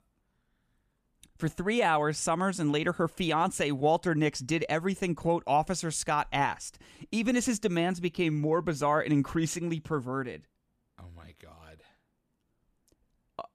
for three hours, Summers and later her fiance, Walter Nix, did everything, quote, Officer Scott asked, even as his demands became more bizarre and increasingly perverted. Oh my God.